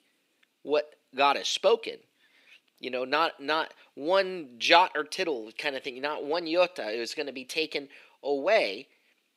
what god has spoken you know not not one jot or tittle kind of thing not one yota is going to be taken away